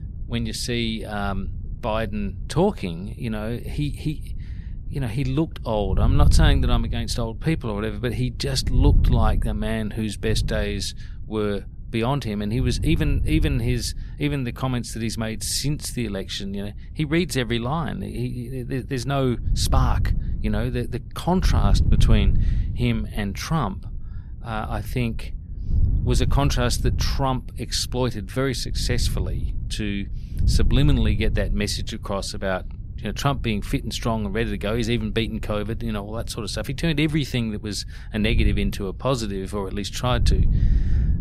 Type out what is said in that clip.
when you see um, Biden talking, you know he he you know, he looked old. i'm not saying that i'm against old people or whatever, but he just looked like a man whose best days were beyond him. and he was even, even his, even the comments that he's made since the election, you know, he reads every line. He, there's no spark, you know, the, the contrast between him and trump, uh, i think, was a contrast that trump exploited very successfully to subliminally get that message across about. You know Trump being fit and strong and ready to go. He's even beaten COVID, you know all that sort of stuff. He turned everything that was a negative into a positive, or at least tried to.